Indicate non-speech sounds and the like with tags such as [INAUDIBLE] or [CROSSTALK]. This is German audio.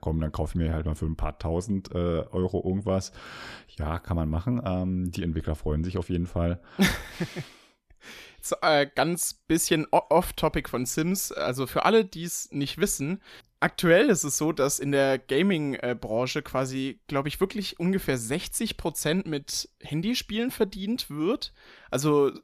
komm, dann kaufe ich mir halt mal für ein paar tausend äh, Euro irgendwas. Ja, kann man machen. Ähm, die Entwickler freuen sich auf jeden Fall. [LAUGHS] so äh, ganz bisschen off topic von Sims also für alle die es nicht wissen aktuell ist es so dass in der gaming branche quasi glaube ich wirklich ungefähr 60 mit handyspielen verdient wird also